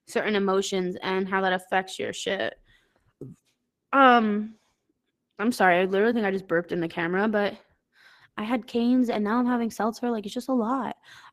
certain emotions and how that affects your shit. Um, I'm sorry, I literally think I just burped in the camera, but I had canes and now I'm having seltzer, like, it's just a lot.